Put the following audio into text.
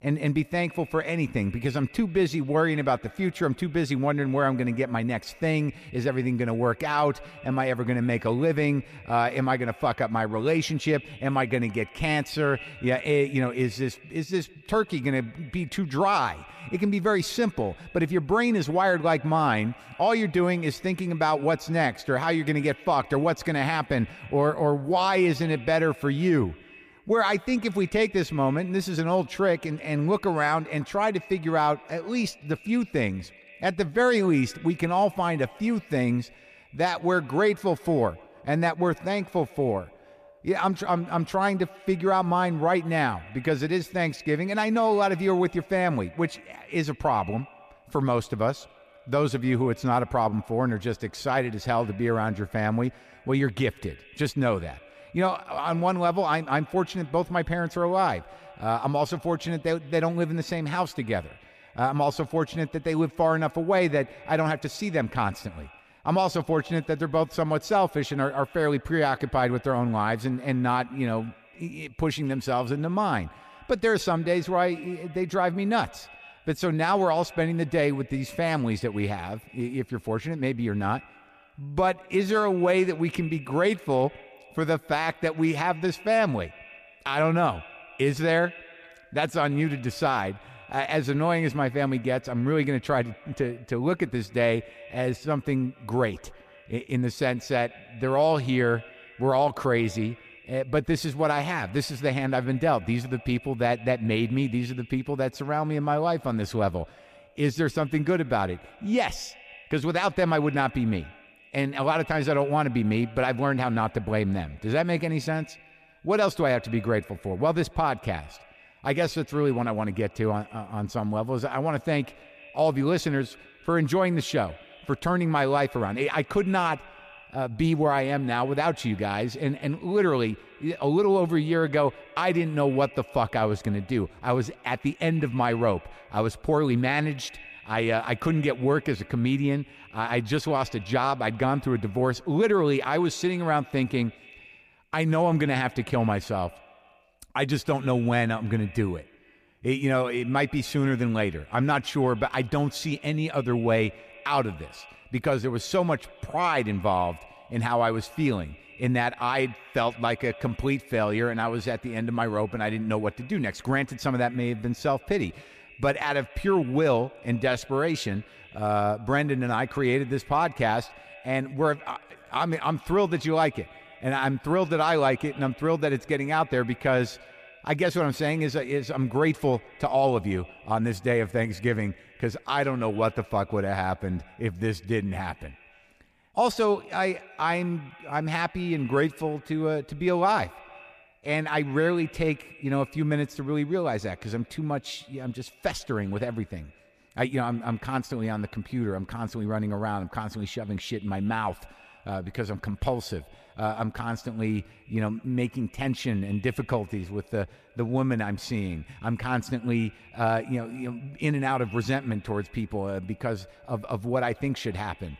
and, and be thankful for anything because I'm too busy worrying about the future. I'm too busy wondering where I'm gonna get my next thing. Is everything gonna work out? Am I ever gonna make a living? Uh, am I gonna fuck up my relationship? Am I gonna get cancer? Yeah, it, you know, is this is this turkey gonna to be too dry? It can be very simple. But if your brain is wired like mine, all you're doing is thinking about what's next, or how you're gonna get fucked, or what's gonna happen, or or why is it better for you where i think if we take this moment and this is an old trick and, and look around and try to figure out at least the few things at the very least we can all find a few things that we're grateful for and that we're thankful for yeah, I'm, tr- I'm i'm trying to figure out mine right now because it is thanksgiving and i know a lot of you are with your family which is a problem for most of us those of you who it's not a problem for and are just excited as hell to be around your family well you're gifted just know that you know, on one level, I'm, I'm fortunate both my parents are alive. Uh, I'm also fortunate that they don't live in the same house together. Uh, I'm also fortunate that they live far enough away that I don't have to see them constantly. I'm also fortunate that they're both somewhat selfish and are, are fairly preoccupied with their own lives and, and not, you know, pushing themselves into mine. But there are some days where I, they drive me nuts. But so now we're all spending the day with these families that we have, if you're fortunate, maybe you're not. But is there a way that we can be grateful? For the fact that we have this family, I don't know. Is there? That's on you to decide. Uh, as annoying as my family gets, I'm really going to try to to look at this day as something great. In, in the sense that they're all here, we're all crazy, uh, but this is what I have. This is the hand I've been dealt. These are the people that that made me. These are the people that surround me in my life on this level. Is there something good about it? Yes, because without them, I would not be me. And a lot of times I don't want to be me, but I've learned how not to blame them. Does that make any sense? What else do I have to be grateful for? Well, this podcast, I guess that's really one I want to get to on uh, on some levels. I want to thank all of you listeners for enjoying the show, for turning my life around. I could not uh, be where I am now without you guys. and and literally, a little over a year ago, I didn't know what the fuck I was gonna do. I was at the end of my rope. I was poorly managed. I uh, I couldn't get work as a comedian. I, I just lost a job. I'd gone through a divorce. Literally, I was sitting around thinking, "I know I'm going to have to kill myself. I just don't know when I'm going to do it. it. You know, it might be sooner than later. I'm not sure, but I don't see any other way out of this because there was so much pride involved in how I was feeling. In that I felt like a complete failure, and I was at the end of my rope, and I didn't know what to do next. Granted, some of that may have been self pity. But out of pure will and desperation, uh, Brendan and I created this podcast and we're I, I'm, I'm thrilled that you like it and I'm thrilled that I like it. And I'm thrilled that it's getting out there because I guess what I'm saying is, is I'm grateful to all of you on this day of Thanksgiving because I don't know what the fuck would have happened if this didn't happen. Also, I I'm I'm happy and grateful to uh, to be alive and i rarely take you know a few minutes to really realize that cuz i'm too much you know, i'm just festering with everything i you know i'm i'm constantly on the computer i'm constantly running around i'm constantly shoving shit in my mouth uh, because i 'm compulsive uh, i 'm constantly you know making tension and difficulties with the the woman i 'm seeing i 'm constantly uh, you, know, you know in and out of resentment towards people uh, because of, of what I think should happen